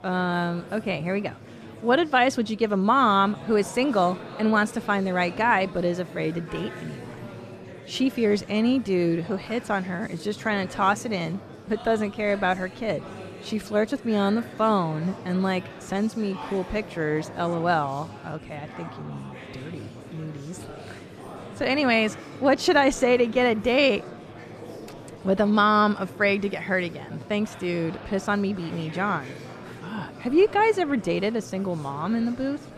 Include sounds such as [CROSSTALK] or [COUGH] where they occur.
okay here we go what advice would you give a mom who is single and wants to find the right guy but is afraid to date anyone she fears any dude who hits on her is just trying to toss it in but doesn't care about her kid she flirts with me on the phone and like sends me cool pictures lol okay i think you mean dirty nudies [LAUGHS] So, anyways, what should I say to get a date with a mom afraid to get hurt again? Thanks, dude. Piss on me, beat me, John. Fuck. Have you guys ever dated a single mom in the booth?